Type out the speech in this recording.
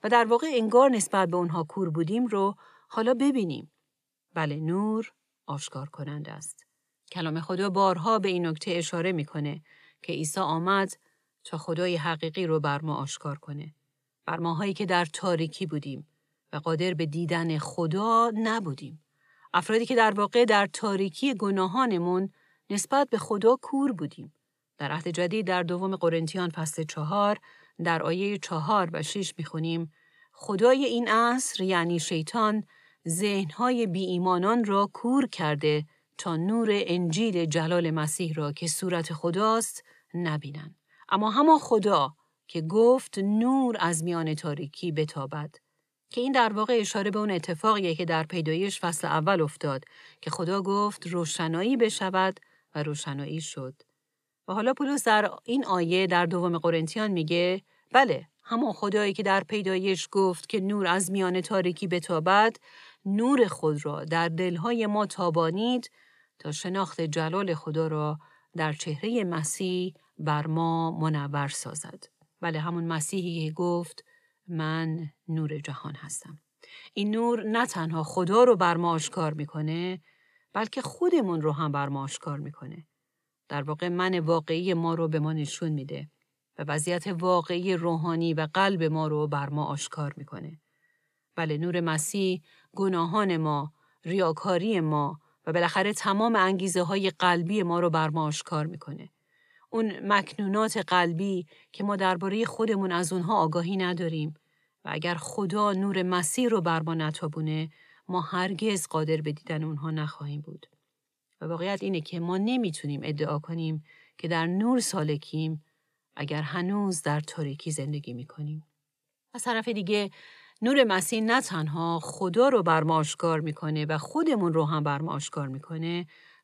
و در واقع انگار نسبت به اونها کور بودیم رو حالا ببینیم. بله نور آشکار کنند است. کلام خدا بارها به این نکته اشاره میکنه که عیسی آمد تا خدای حقیقی رو بر ما آشکار کنه. بر ماهایی که در تاریکی بودیم و قادر به دیدن خدا نبودیم. افرادی که در واقع در تاریکی گناهانمون نسبت به خدا کور بودیم. در عهد جدید در دوم قرنتیان فصل چهار در آیه چهار و شیش میخونیم خدای این عصر یعنی شیطان ذهنهای بی ایمانان را کور کرده تا نور انجیل جلال مسیح را که صورت خداست نبینند. اما همان خدا که گفت نور از میان تاریکی بتابد که این در واقع اشاره به اون اتفاقیه که در پیدایش فصل اول افتاد که خدا گفت روشنایی بشود و روشنایی شد و حالا پولس در این آیه در دوم قرنتیان میگه بله همان خدایی که در پیدایش گفت که نور از میان تاریکی بتابد نور خود را در دلهای ما تابانید تا شناخت جلال خدا را در چهره مسیح بر ما منور سازد بله همون مسیحی که گفت من نور جهان هستم این نور نه تنها خدا رو بر ما آشکار میکنه بلکه خودمون رو هم بر ما آشکار میکنه در واقع من واقعی ما رو به ما نشون میده و وضعیت واقعی روحانی و قلب ما رو بر ما آشکار میکنه. بله نور مسیح گناهان ما، ریاکاری ما و بالاخره تمام انگیزه های قلبی ما رو بر ما آشکار میکنه. اون مکنونات قلبی که ما درباره خودمون از اونها آگاهی نداریم و اگر خدا نور مسیح رو بر ما نتابونه ما هرگز قادر به دیدن اونها نخواهیم بود. واقعیت اینه که ما نمیتونیم ادعا کنیم که در نور سالکیم اگر هنوز در تاریکی زندگی میکنیم. از طرف دیگه نور مسیح نه تنها خدا رو بر آشکار میکنه و خودمون رو هم بر آشکار میکنه